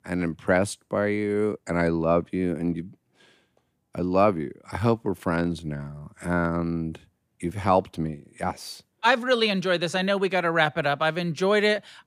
and impressed by you and i love you and you i love you i hope we're friends now and you've helped me yes i've really enjoyed this i know we got to wrap it up i've enjoyed it